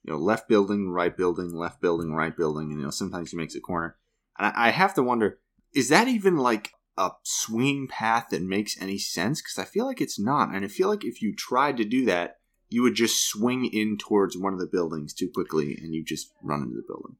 you know, left building, right building, left building, right building. And, you know, sometimes he makes a corner. And I I have to wonder is that even like a swing path that makes any sense? Because I feel like it's not. And I feel like if you tried to do that, you would just swing in towards one of the buildings too quickly and you just run into the building.